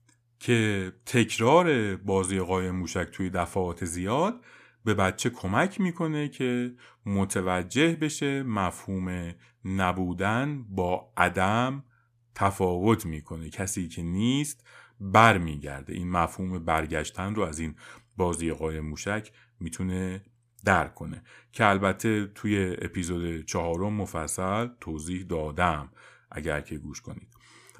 که تکرار بازی قایم موشک توی دفعات زیاد به بچه کمک میکنه که متوجه بشه مفهوم نبودن با عدم تفاوت میکنه کسی که نیست برمیگرده این مفهوم برگشتن رو از این بازی قایم موشک میتونه درک کنه که البته توی اپیزود چهارم مفصل توضیح دادم اگر که گوش کنید